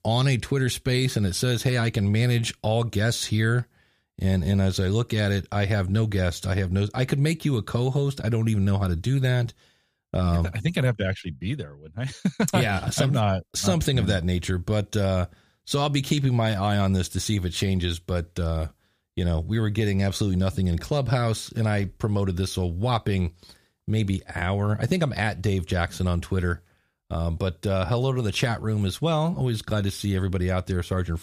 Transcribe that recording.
on a twitter space and it says hey i can manage all guests here and and as I look at it, I have no guests. I have no. I could make you a co-host. I don't even know how to do that. Um, yeah, I think I'd have to actually be there, wouldn't I? yeah, some, I'm not, not something kidding. of that nature. But uh, so I'll be keeping my eye on this to see if it changes. But uh, you know, we were getting absolutely nothing in Clubhouse, and I promoted this a whopping maybe hour. I think I'm at Dave Jackson on Twitter. Um, but uh, hello to the chat room as well. Always glad to see everybody out there, Sergeant